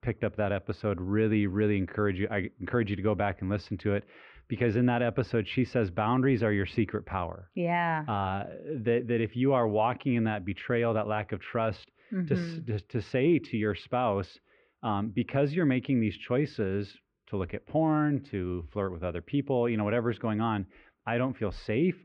picked up that episode, really, really encourage you. I encourage you to go back and listen to it because in that episode, she says boundaries are your secret power. Yeah. Uh, that, that if you are walking in that betrayal, that lack of trust, mm-hmm. to, to, to say to your spouse, um, because you're making these choices to look at porn, to flirt with other people, you know whatever's going on, I don't feel safe,